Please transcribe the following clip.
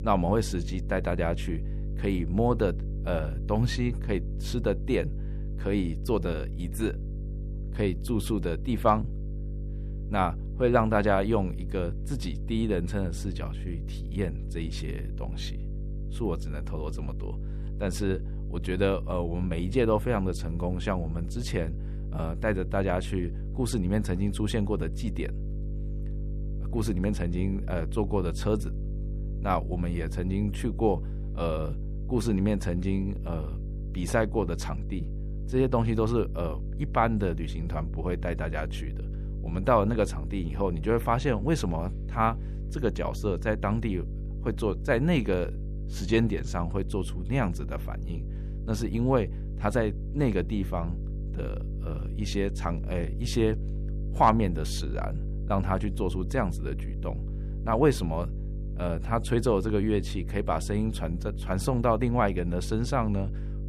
那我们会实际带大家去可以摸的呃东西，可以吃的店。可以坐的椅子，可以住宿的地方，那会让大家用一个自己第一人称的视角去体验这一些东西。恕我只能透露这么多，但是我觉得，呃，我们每一届都非常的成功。像我们之前，呃，带着大家去故事里面曾经出现过的祭典。故事里面曾经呃坐过的车子，那我们也曾经去过，呃，故事里面曾经呃比赛过的场地。这些东西都是呃一般的旅行团不会带大家去的。我们到了那个场地以后，你就会发现为什么他这个角色在当地会做，在那个时间点上会做出那样子的反应，那是因为他在那个地方的呃一些场诶、欸、一些画面的使然，让他去做出这样子的举动。那为什么呃他吹奏这个乐器可以把声音传在传送到另外一个人的身上呢？